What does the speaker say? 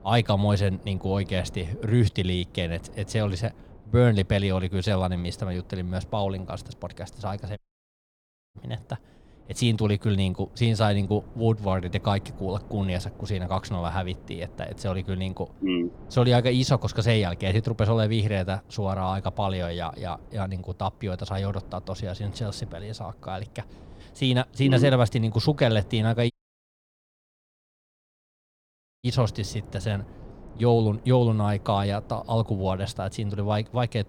aikamoisen niin oikeasti ryhtiliikkeen. Et, et se oli se Burnley-peli oli kyllä sellainen, mistä mä juttelin myös Paulin kanssa tässä podcastissa aikaisemmin, että et siinä, tuli kyllä niin kuin, siinä sai niinku Woodwardit ja kaikki kuulla kunniansa, kun siinä 2-0 hävittiin, että et se oli kyllä niinku, se oli aika iso, koska sen jälkeen sit rupesi olemaan vihreitä suoraan aika paljon ja, ja, ja niin kuin tappioita sai jouduttaa tosiaan sinne Chelsea-peliin saakka. eli Siinä, siinä mm. selvästi niin kuin sukellettiin aika isosti sitten sen joulun, joulun aikaa ja ta, alkuvuodesta, että siinä tuli